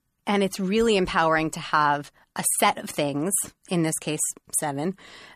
and it's really empowering to have a set of things in this case seven